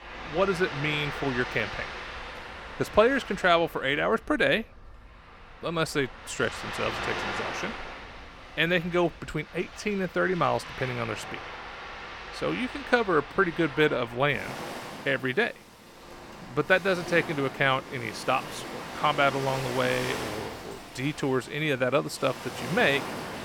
what does it mean for your campaign? Because players can travel for eight hours per day, unless they stretch themselves and take some exhaustion. And they can go between 18 and 30 miles, depending on their speed. So you can cover a pretty good bit of land every day, but that doesn't take into account any stops or combat along the way or, or detours, any of that other stuff that you make.